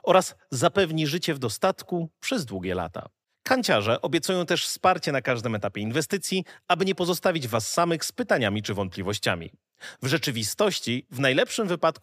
oraz zapewni życie w dostatku przez długie lata. Kanciarze obiecują też wsparcie na każdym etapie inwestycji, aby nie pozostawić was samych z pytaniami czy wątpliwościami. W rzeczywistości, w najlepszym